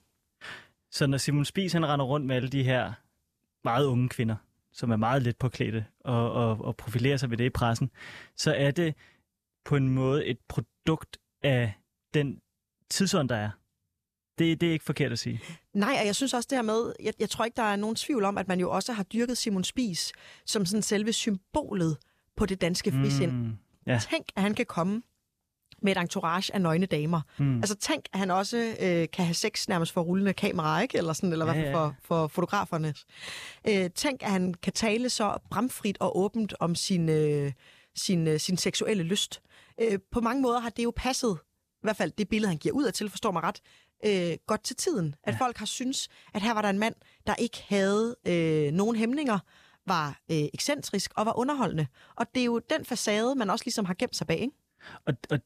Så når Simon Spies han render rundt med alle de her meget unge kvinder, som er meget let påklædte og, og, og profilerer sig ved det i pressen, så er det på en måde et produkt af den tidsånd, der er. Det, det er ikke forkert at sige. Nej, og jeg synes også det her med, jeg, jeg tror ikke, der er nogen tvivl om, at man jo også har dyrket Simon Spies som sådan selve symbolet på det danske frisind. Mm, yeah. Tænk, at han kan komme med et entourage af nøgne damer. Mm. Altså, tænk, at han også øh, kan have sex nærmest for rullende kameraer, ikke? eller sådan eller hvad ja, han, for, for fotograferne. Øh, tænk, at han kan tale så bremfrit og åbent om sin, øh, sin, øh, sin seksuelle lyst. Øh, på mange måder har det jo passet, i hvert fald det billede, han giver ud af til, forstår mig ret, øh, godt til tiden. Ja. At folk har synes, at her var der en mand, der ikke havde øh, nogen hæmninger, var øh, ekscentrisk og var underholdende. Og det er jo den facade, man også ligesom har gemt sig bag. Ikke? Og, og